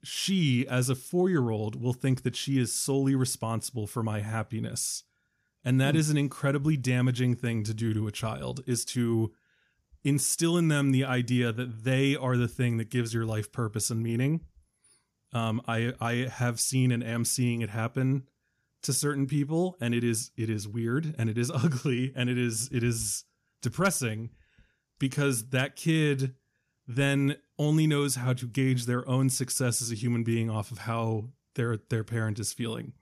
she as a four-year-old will think that she is solely responsible for my happiness. And that is an incredibly damaging thing to do to a child is to instill in them the idea that they are the thing that gives your life purpose and meaning. Um, I, I have seen and am seeing it happen to certain people and it is it is weird and it is ugly and it is it is depressing because that kid then only knows how to gauge their own success as a human being off of how their their parent is feeling.